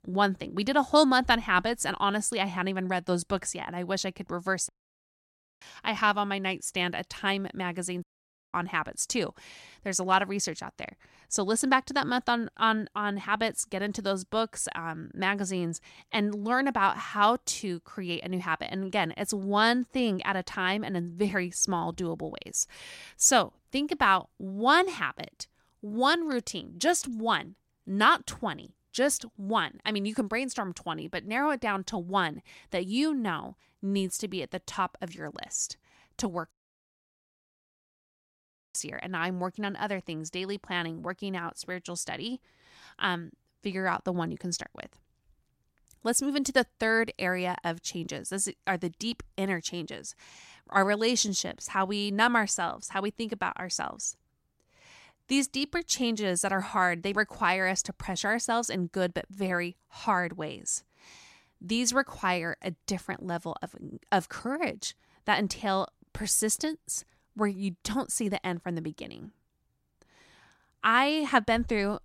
one thing. We did a whole month on habits and honestly, I hadn't even read those books yet and I wish I could reverse that. I have on my nightstand a time magazine on habits too. There's a lot of research out there. So listen back to that month on on, on habits, get into those books, um, magazines, and learn about how to create a new habit. And again, it's one thing at a time and in very small doable ways. So think about one habit, one routine, just one, not 20. Just one. I mean, you can brainstorm 20, but narrow it down to one that you know needs to be at the top of your list to work this year. And now I'm working on other things daily planning, working out, spiritual study. Um, figure out the one you can start with. Let's move into the third area of changes. These are the deep inner changes, our relationships, how we numb ourselves, how we think about ourselves. These deeper changes that are hard, they require us to pressure ourselves in good but very hard ways. These require a different level of of courage that entail persistence where you don't see the end from the beginning. I have been through